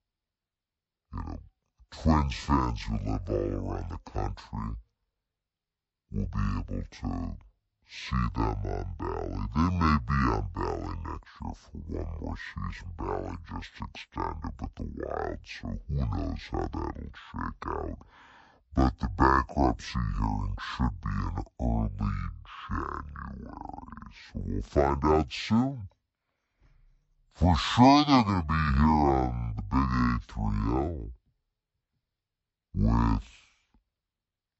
you know, twins fans who live all around the country we will be able to see them on Bally. They may be on Bally next year for one more season. Bally just extended with the wild, so who knows how that'll shake out. But the bankruptcy hearing should be in early January. So we'll find out soon. For sure they're gonna be here on the big A three O with